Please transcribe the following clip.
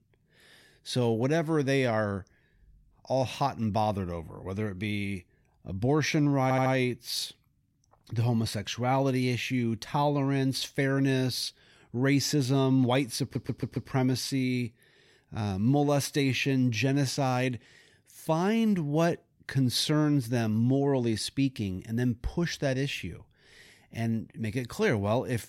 So, whatever they are all hot and bothered over, whether it be abortion rights, the homosexuality issue, tolerance, fairness, racism, white supremacy, uh, molestation, genocide. Find what concerns them morally speaking and then push that issue. And make it clear, well, if